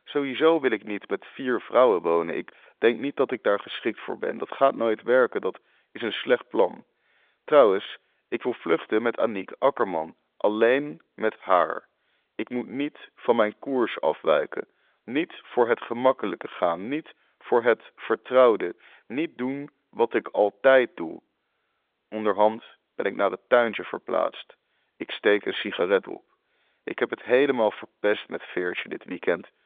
Sowieso wil ik niet met vier vrouwen wonen. Ik denk niet dat ik daar geschikt voor ben. Dat gaat nooit werken. Dat is een slecht plan. Trouwens, ik wil vluchten met Aniek Akkerman. Alleen met haar. Ik moet niet van mijn koers afwijken. Niet voor het gemakkelijke gaan. Niet voor het vertrouwde. Niet doen wat ik altijd doe. Onderhand ben ik naar het tuintje verplaatst. Ik steek een sigaret op. Ik heb het helemaal verpest met Veertje dit weekend